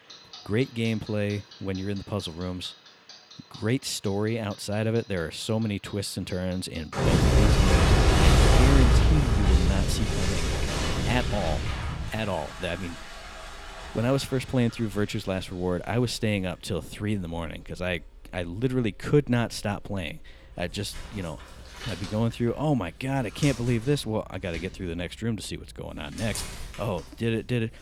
Great gameplay when you're in the puzzle rooms. Great story outside of it. There are so many twists and turns in both of these games that I guarantee you will not see coming at all, at all. I mean, when I was first playing through Virtue's Last Reward, I was staying up till three in the morning because I, I literally could not stop playing. I just, you know i'd be going through oh my god i can't believe this well i gotta get through the next room to see what's going on next oh did it did it